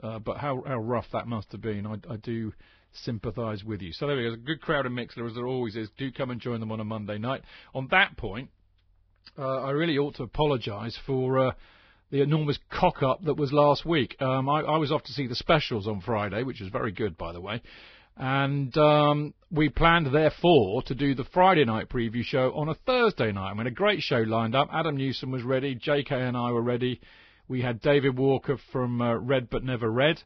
uh, but how, how rough that must have been. I, I do sympathise with you. So there we go. It's a good crowd of Mixler, as there always is. Do come and join them on a Monday night. On that point, uh, I really ought to apologise for uh, the enormous cock up that was last week. Um, I, I was off to see the specials on Friday, which was very good, by the way and um, we planned, therefore, to do the friday night preview show on a thursday night when a great show lined up. adam newson was ready. jk and i were ready. we had david walker from uh, red but never red,